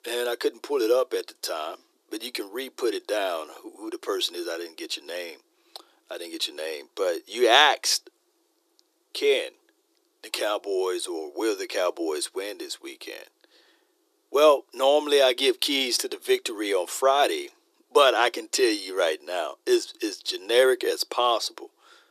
and I couldn't pull it up at the time, but you can re put it down who, who the person is. I didn't get your name. I didn't get your name, but you asked can the Cowboys or will the Cowboys win this weekend? Well, normally I give keys to the victory on Friday, but I can tell you right now, is as generic as possible.